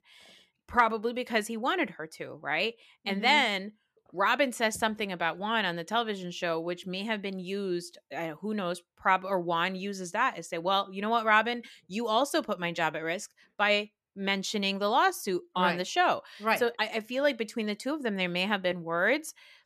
Probably because he wanted her to, right? Mm-hmm. And then Robin says something about Juan on the television show, which may have been used, uh, who knows, probably or Juan uses that and say, Well, you know what, Robin? You also put my job at risk by mentioning the lawsuit on right. the show. Right. So I-, I feel like between the two of them there may have been words,